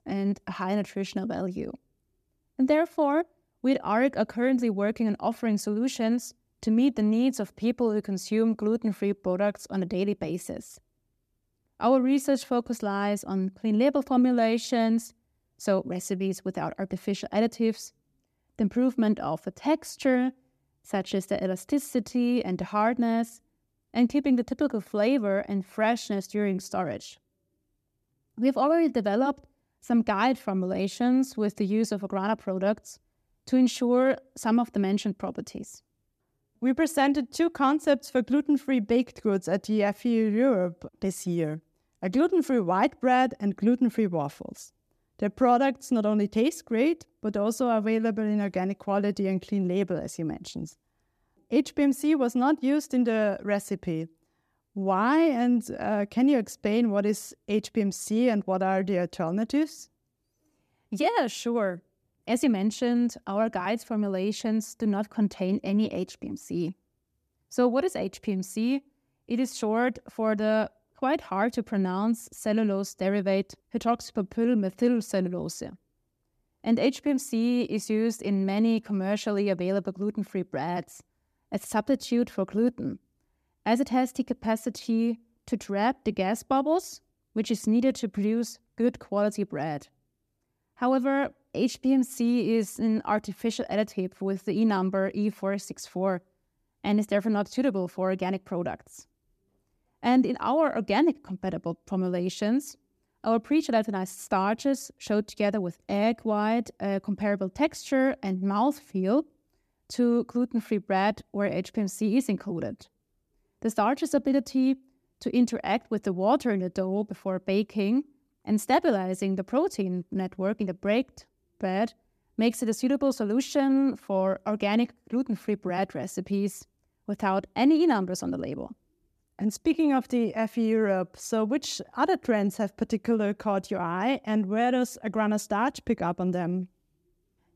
and a high nutritional value. And therefore, we at ARC are currently working on offering solutions to meet the needs of people who consume gluten free products on a daily basis. Our research focus lies on clean label formulations, so recipes without artificial additives, the improvement of the texture, such as the elasticity and the hardness, and keeping the typical flavor and freshness during storage. We have already developed some guide formulations with the use of Agrana products to ensure some of the mentioned properties. We presented two concepts for gluten free baked goods at the FE Europe this year. A gluten-free white bread and gluten-free waffles. Their products not only taste great, but also are available in organic quality and clean label, as you mentioned. HPMC was not used in the recipe. Why? And uh, can you explain what is HPMC and what are the alternatives? Yeah, sure. As you mentioned, our guide's formulations do not contain any HPMC. So what is HPMC? It is short for the Quite hard to pronounce cellulose derivate methylcellulose, And HPMC is used in many commercially available gluten free breads as a substitute for gluten, as it has the capacity to trap the gas bubbles which is needed to produce good quality bread. However, HPMC is an artificial additive with the E number E464 and is therefore not suitable for organic products. And in our organic compatible formulations, our pre gelatinized starches showed together with egg white a comparable texture and mouthfeel to gluten free bread where HPMC is included. The starch's ability to interact with the water in the dough before baking and stabilizing the protein network in the baked bread makes it a suitable solution for organic gluten free bread recipes without any e numbers on the label. And speaking of the FE Europe, so which other trends have particularly caught your eye and where does Agrana Starch pick up on them?